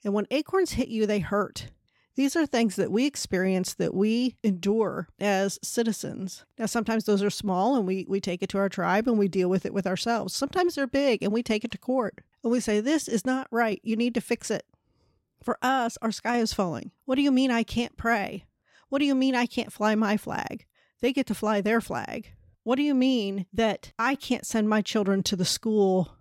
and when acorns hit you they hurt these are things that we experience that we endure as citizens now sometimes those are small and we we take it to our tribe and we deal with it with ourselves sometimes they're big and we take it to court and we say this is not right you need to fix it. For us, our sky is falling. What do you mean I can't pray? What do you mean I can't fly my flag? They get to fly their flag. What do you mean that I can't send my children to the school